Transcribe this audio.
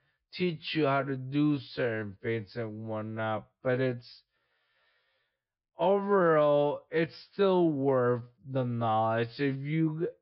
teach you how to do certain things and whatnot. But it's Overall, it's still worth the knowledge if you